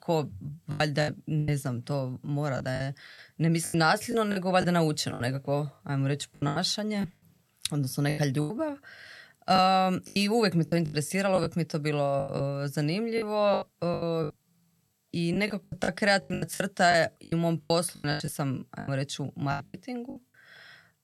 valjda, ne znam, to mora da je ne mislim nasljedno nego valjda naučeno nekakvo ajmo reći ponašanje odnosno neka ljubav um, i uvijek mi to interesiralo uvijek mi je to bilo uh, zanimljivo uh, i nekako ta kreativna crta je i u mom poslu inače sam ajmo reći u marketingu